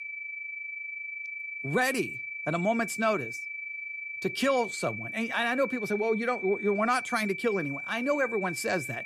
ready at a moment's notice to kill someone? And I know people say, "Well, you don't. You're, we're not trying to kill anyone." I know everyone says that,